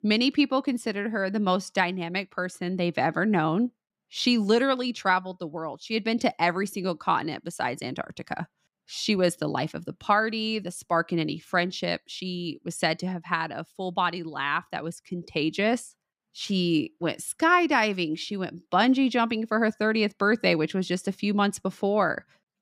Many people considered her the most dynamic person they've ever known. She literally traveled the world. She had been to every single continent besides Antarctica. She was the life of the party, the spark in any friendship. She was said to have had a full body laugh that was contagious. She went skydiving. She went bungee jumping for her 30th birthday, which was just a few months before.